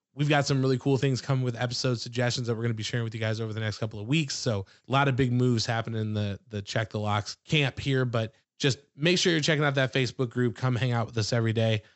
we've got some really cool things coming with episode suggestions that we're going to be sharing with you guys over the next couple of weeks so a lot of big moves happening in the, the check the locks camp here but just make sure you're checking out that facebook group come hang out with us every day